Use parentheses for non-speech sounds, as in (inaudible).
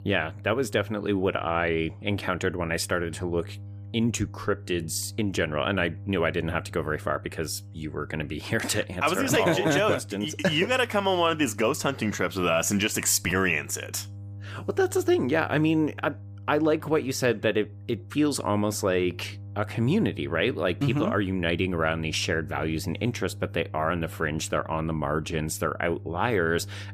Yeah, that was definitely what I encountered when I started to look into cryptids in general, and I knew I didn't have to go very far because you were going to be here to answer (laughs) I was gonna say, all the (laughs) questions. <jokes, laughs> y- you got to come on one of these ghost hunting trips with us and just experience it. Well, that's the thing. Yeah, I mean, I, I like what you said that it it feels almost like. A community, right? Like people mm-hmm. are uniting around these shared values and interests, but they are on the fringe. They're on the margins. They're outliers.